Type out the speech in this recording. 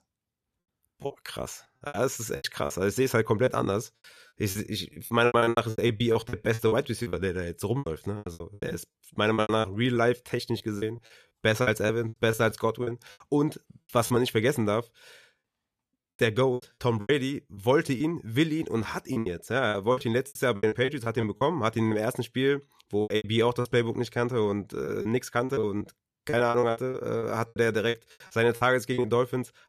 Boah, krass. Ja, das ist echt krass. Also ich sehe es halt komplett anders. Ich, ich, meiner Meinung nach ist AB auch der beste wide Receiver, der da jetzt rumläuft, ne? Also der ist meiner Meinung nach real life technisch gesehen besser als Evans, besser als Godwin und was man nicht vergessen darf, der Goat, Tom Brady, wollte ihn, will ihn und hat ihn jetzt. Ja, er wollte ihn letztes Jahr bei den Patriots, hat ihn bekommen, hat ihn im ersten Spiel, wo AB auch das Playbook nicht kannte und äh, nichts kannte und keine Ahnung hatte, äh, hatte der direkt seine Tages gegen den Dolphins,